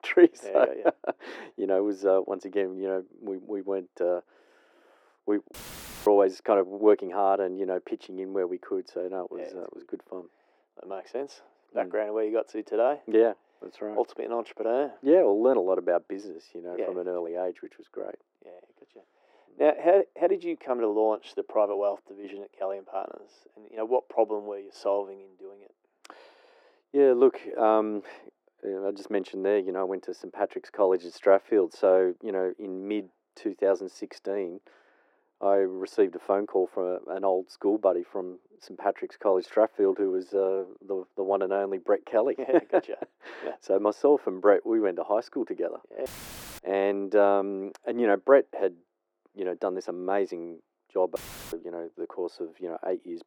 So, yeah, yeah. you know, it was uh, once again, you know, we we went, were always kind of working hard and you know pitching in where we could. So, no, it was yeah, uh, it was good. good fun. That makes sense. Background of mm. where you got to today. Yeah. That's right. Ultimately, an entrepreneur. Yeah, well, learn a lot about business, you know, yeah, from you an gotcha. early age, which was great. Yeah, gotcha. Mm-hmm. Now, how, how did you come to launch the private wealth division at Kelly and Partners? And, you know, what problem were you solving in doing it? Yeah, look, um you know, I just mentioned there, you know, I went to St. Patrick's College at Strathfield, So, you know, in mid 2016, I received a phone call from a, an old school buddy from St Patrick's College, Traffield, who was uh, the, the one and only Brett Kelly. Yeah, gotcha. yeah. so myself and Brett, we went to high school together. Yeah, And um, and you know Brett had you know done this amazing job you know the course of you know eight years